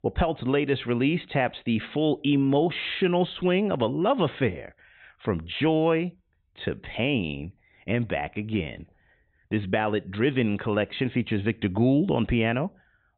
Well, Pelt's latest release taps the full emotional swing of a love affair from joy to pain. And back again. This ballad driven collection features Victor Gould on piano,